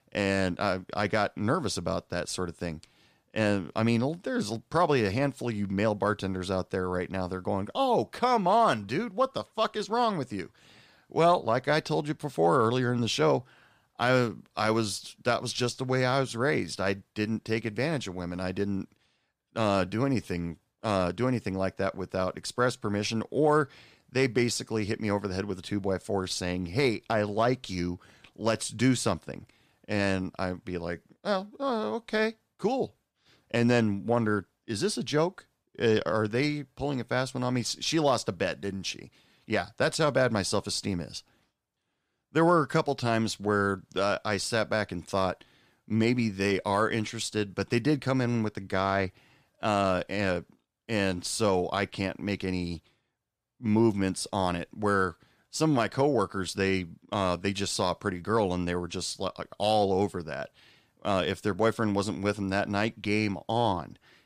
and i i got nervous about that sort of thing and i mean there's probably a handful of you male bartenders out there right now they're going oh come on dude what the fuck is wrong with you well like i told you before earlier in the show i i was that was just the way i was raised i didn't take advantage of women i didn't uh do anything uh do anything like that without express permission or they basically hit me over the head with a two by four saying hey i like you let's do something and i'd be like oh, oh okay cool and then wonder is this a joke are they pulling a fast one on me she lost a bet didn't she yeah that's how bad my self-esteem is there were a couple times where uh, I sat back and thought maybe they are interested, but they did come in with a guy, uh, and, and so I can't make any movements on it. Where some of my coworkers, they uh, they just saw a pretty girl and they were just like, all over that. Uh, if their boyfriend wasn't with them that night, game on.